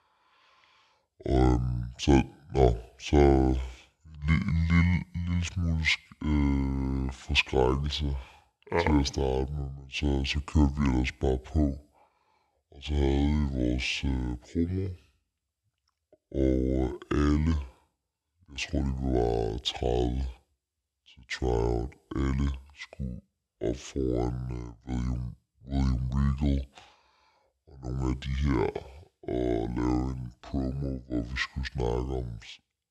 Og øhm, så... Nå, så en lille, lille smule sk, øh, forskrækkelse ja. til at starte med, men så, så kørte vi ellers bare på. Og så havde vi vores øh, promo, og alle, jeg tror det var 30, til alle skulle op foran øh, William William Regal og nogle af de her, og lave en promo, hvor vi skulle snakke om,